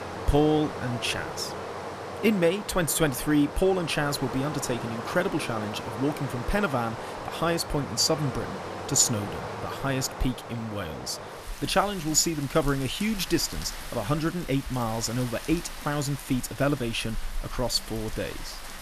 Paul and Chaz. In May 2023, Paul and Chaz will be undertaking an incredible challenge of walking from Penavan, the highest point in southern Britain, to Snowdon, the highest peak in Wales. The challenge will see them covering a huge distance of 108 miles and over 8000 feet of elevation across 4 days.